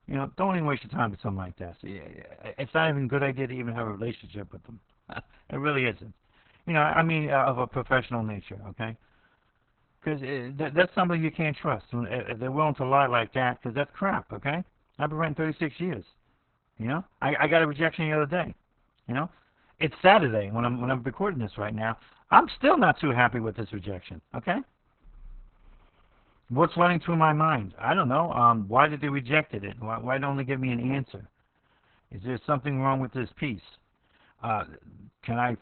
you know, don't even waste your time with someone like that. it's not even a good idea to even have a relationship with them. it really isn't. You know, I mean, uh, of a professional nature, okay? Because that, that's somebody you can't trust. So if they're willing to lie like that, because that's crap, okay? I've been writing 36 years, you know? I, I got a rejection the other day, you know? It's Saturday when I'm when I'm recording this right now. I'm still not too happy with this rejection, okay? What's running through my mind? I don't know. Um, Why did they reject it? Why don't they only give me an answer? Is there something wrong with this piece? Uh, can i